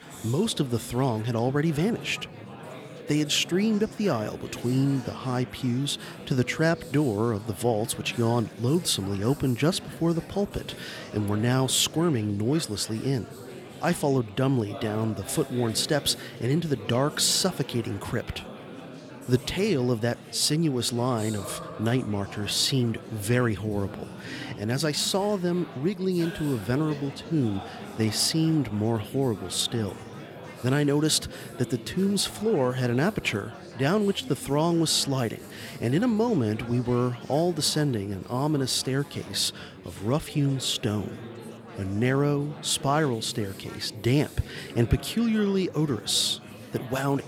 most of the throng had already vanished. They had streamed up the aisle between the high pews to the trap door of the vaults which yawned loathsomely open just before the pulpit, and were now squirming noiselessly in. I followed dumbly down the foot worn steps and into the dark, suffocating crypt. The tail of that sinuous line of night martyrs seemed very horrible, and as I saw them wriggling into a venerable tomb they seemed more horrible still. Then I noticed that the tomb's floor had an aperture down which the throng was sliding, and in a moment we were all descending an ominous staircase of rough hewn stone. A narrow, spiral staircase, damp and peculiarly odorous, that wound